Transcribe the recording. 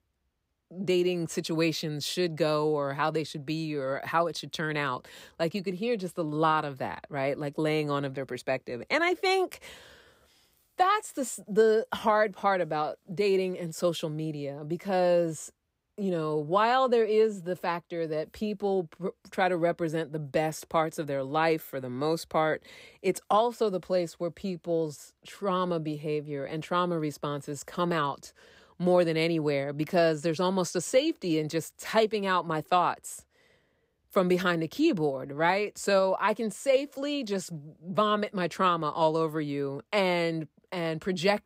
dating situations should go or how they should be or how it should turn out like you could hear just a lot of that right like laying on of their perspective and i think that's the the hard part about dating and social media because you know while there is the factor that people pr- try to represent the best parts of their life for the most part it's also the place where people's trauma behavior and trauma responses come out more than anywhere because there's almost a safety in just typing out my thoughts from behind the keyboard right so i can safely just vomit my trauma all over you and and